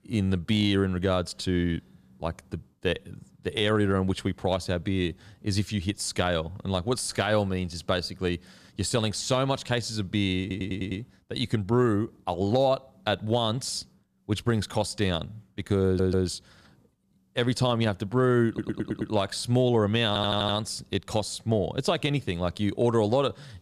in the beer in regards to like the, the the area in which we price our beer is if you hit scale and like what scale means is basically you're selling so much cases of beer that you can brew a lot at once which brings costs down because every time you have to brew like smaller amounts it costs more it's like anything like you order a lot